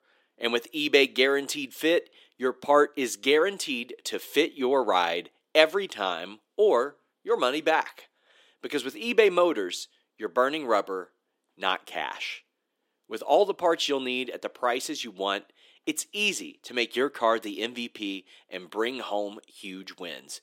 And with eBay Guaranteed Fit, your part is guaranteed to fit your ride every time or your money back. Because with eBay Motors, you're burning rubber, not cash. With all the parts you'll need at the prices you want, it's easy to make your car the MVP and bring home huge wins.